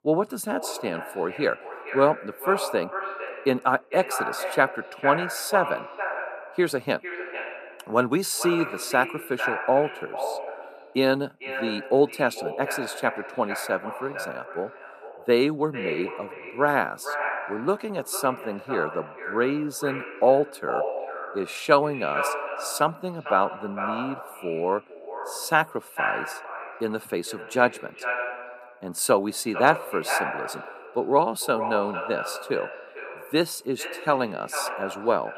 Well, what does that stand for here? Well, the first thing in Exodus chapter 27, here's a hint. When we see the sacrificial altars in the Old Testament, Exodus chapter 27, for example, they were made of brass. We're looking at something here. The brazen altar is showing us something about the need for sacrifice in the face of judgment and so we see that first symbolism but we're also known this too this is telling us as well